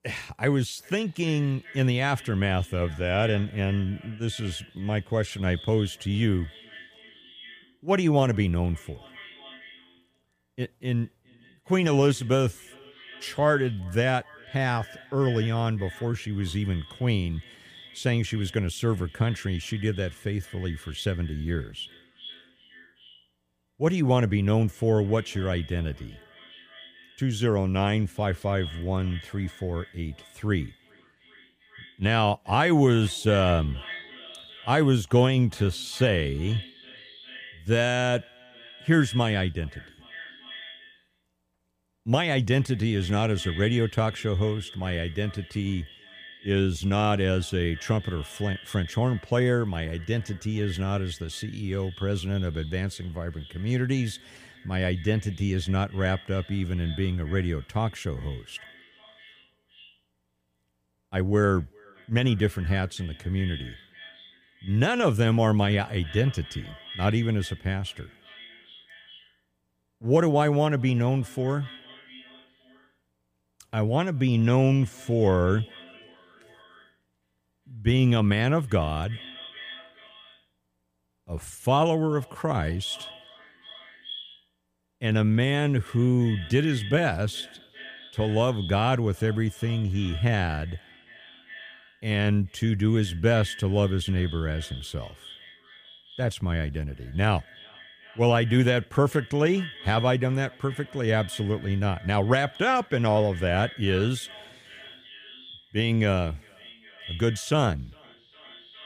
I was thinking in the aftermath of that, and and this is my question I pose to you. What do you want to be known for? Queen Elizabeth charted that path early on before she was even queen, saying she was going to serve her country. She did that faithfully for 70 years. What do you want to be known for? What's your identity? two zero nine five five one three four eight three now i was um, i was going to say that here's my identity my identity is not as a radio talk show host my identity is not as a trumpeter, French horn player. My identity is not as the CEO, president of Advancing Vibrant Communities. My identity is not wrapped up even in being a radio talk show host. I wear many different hats in the community. None of them are my identity, not even as a pastor. What do I want to be known for? I want to be known for. Being a man of God, a follower of Christ, and a man who did his best to love God with everything he had and to do his best to love his neighbor as himself. That's my identity. Now, will I do that perfectly? Have I done that perfectly? Absolutely not. Now, wrapped up in all of that is being a a good son,